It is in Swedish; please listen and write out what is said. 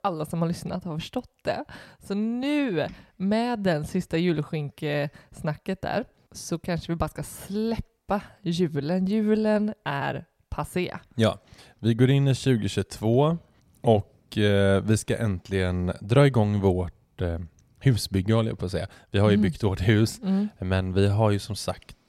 alla som har lyssnat har förstått det. Så nu med det sista julskink-snacket där så kanske vi bara ska släppa julen. Julen är passé. Ja, vi går in i 2022 och eh, vi ska äntligen dra igång vårt eh, husbygge, eller på att säga. Vi har ju mm. byggt vårt hus, mm. men vi har ju som